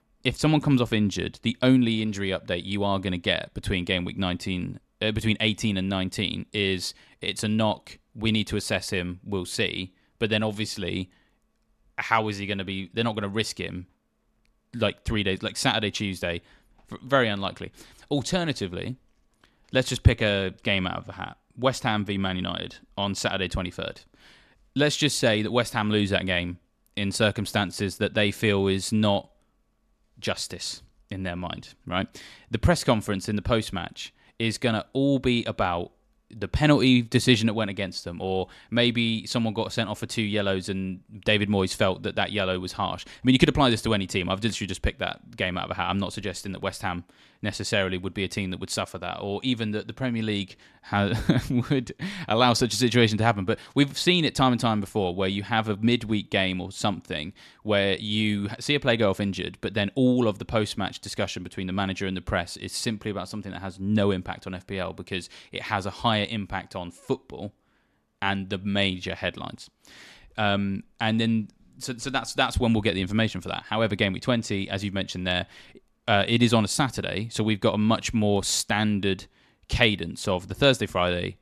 if someone comes off injured, the only injury update you are going to get between game week nineteen between 18 and 19 is it's a knock we need to assess him we'll see but then obviously how is he going to be they're not going to risk him like three days like saturday tuesday very unlikely alternatively let's just pick a game out of the hat west ham v man united on saturday 23rd let's just say that west ham lose that game in circumstances that they feel is not justice in their mind right the press conference in the post-match is going to all be about the penalty decision that went against them, or maybe someone got sent off for two yellows and David Moyes felt that that yellow was harsh. I mean, you could apply this to any team. I've literally just picked that game out of a hat. I'm not suggesting that West Ham. Necessarily would be a team that would suffer that, or even that the Premier League has, would allow such a situation to happen. But we've seen it time and time before, where you have a midweek game or something, where you see a player go off injured, but then all of the post-match discussion between the manager and the press is simply about something that has no impact on FPL because it has a higher impact on football and the major headlines. Um, and then so, so that's that's when we'll get the information for that. However, game week twenty, as you've mentioned there. Uh, it is on a Saturday, so we've got a much more standard cadence of the Thursday, Friday.